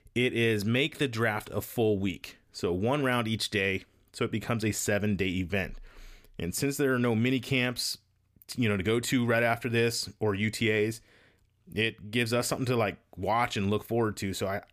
it is make the draft a full week, so one round each day, so it becomes a seven day event. And since there are no mini camps. You know, to go to right after this or UTAs, it gives us something to like watch and look forward to. So, I,